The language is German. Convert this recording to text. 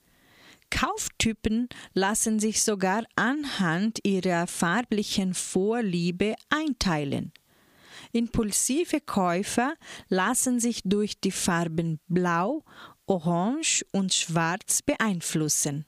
Kauftypen lassen sich sogar anhand ihrer farblichen Vorliebe einteilen. Impulsive Käufer lassen sich durch die Farben Blau, Orange und Schwarz beeinflussen.